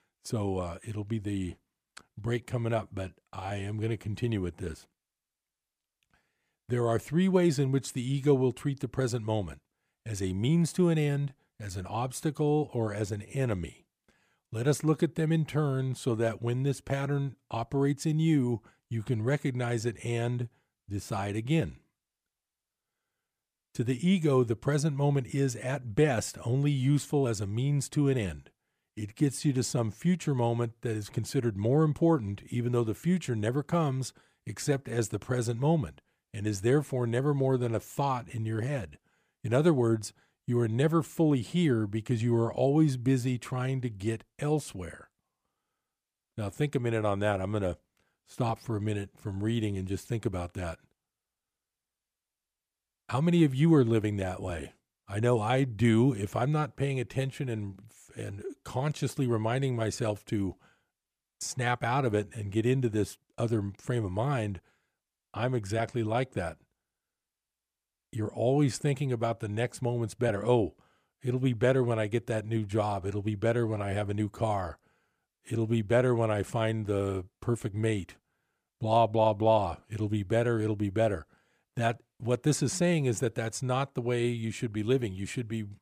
so uh, it'll be the break coming up, but I am going to continue with this. There are three ways in which the ego will treat the present moment as a means to an end, as an obstacle, or as an enemy. Let us look at them in turn so that when this pattern operates in you, you can recognize it and decide again. To the ego, the present moment is, at best, only useful as a means to an end. It gets you to some future moment that is considered more important, even though the future never comes except as the present moment. And is therefore never more than a thought in your head. In other words, you are never fully here because you are always busy trying to get elsewhere. Now, think a minute on that. I'm going to stop for a minute from reading and just think about that. How many of you are living that way? I know I do. If I'm not paying attention and, and consciously reminding myself to snap out of it and get into this other frame of mind, i'm exactly like that you're always thinking about the next moment's better oh it'll be better when i get that new job it'll be better when i have a new car it'll be better when i find the perfect mate blah blah blah it'll be better it'll be better. that what this is saying is that that's not the way you should be living you should be